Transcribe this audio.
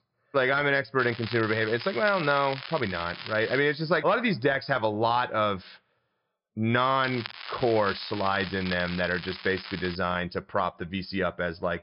like I'm an expert in consumer behavior. It's like, well, no, probably not, right? I mean, it's just like a lot of these decks have a lot of non. Core slides in them that are just basically designed to prop the VC up as